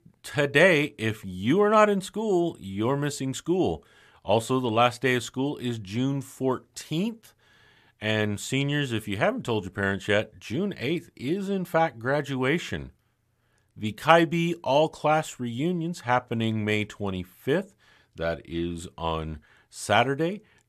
Today, if you are not in school, you're missing school. Also, the last day of school is June 14th. And, seniors, if you haven't told your parents yet, June 8th is, in fact, graduation. The Kybe All Class Reunions happening May 25th. That is on Saturday,